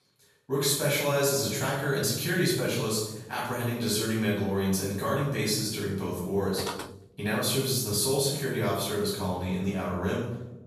Rook specialized as a tracker and security specialist, apprehending deserting Mandalorians and guarding bases during both wars. He now serves as the sole security officer of his colony in the Outer Rim.